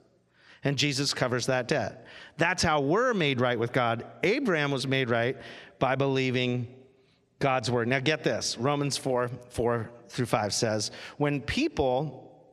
and Jesus covers that debt. That's how we're made right with God. Abraham was made right by believing God's word. now get this, Romans four: four through five says, "When people